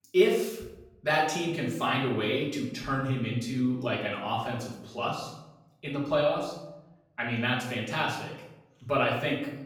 if that team can find a way to turn him into like an offensive plus in the playoffs i mean that's fantastic but i think